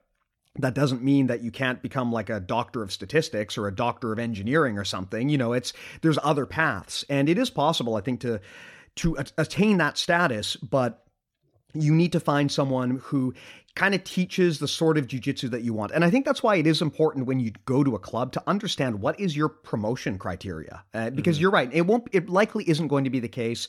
that doesn't mean that you can't become like a doctor of statistics or a doctor of engineering or something you know it's there's other paths and it is possible i think to to attain that status but you need to find someone who Kind of teaches the sort of jujitsu that you want, and I think that's why it is important when you go to a club to understand what is your promotion criteria. Uh, because mm-hmm. you're right, it won't, it likely isn't going to be the case